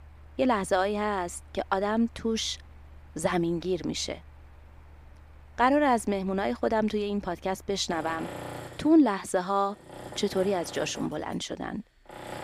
یه لحظه های هست که آدم توش زمینگیر میشه. قرار از مهمونای خودم توی این پادکست بشنوم تو اون لحظه ها چطوری از جاشون بلند شدند.